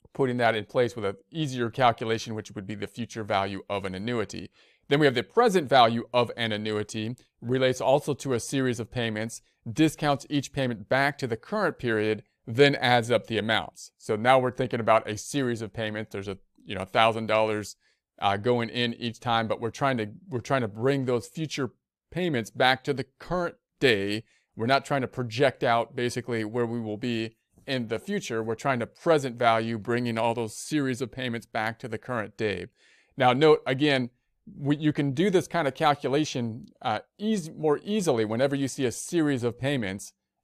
Putting that in place with an easier calculation, which would be the future value of an annuity. Then we have the present value of an annuity relates also to a series of payments, discounts each payment back to the current period, then adds up the amounts. So now we're thinking about a series of payments. There's a you know thousand uh, dollars going in each time, but we're trying to we're trying to bring those future payments back to the current day. We're not trying to project out basically where we will be in the future we're trying to present value bringing all those series of payments back to the current day now note again we, you can do this kind of calculation uh, ease, more easily whenever you see a series of payments